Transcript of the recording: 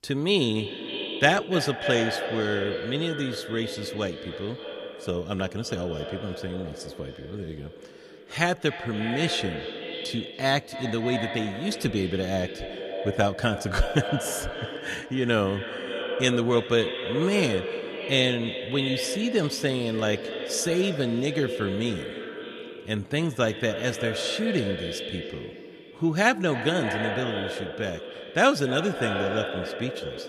to me, that was a place where many of these racist white people. So I'm not going to say all white people, I'm saying racist white people. There you go. Had the permission to act in the way that they used to be able to act without consequence. You know, in the world but man, and when you see them saying like save a nigger for me and things like that as they're shooting these people who have no guns and the ability to shoot back. That was another thing that left me speechless.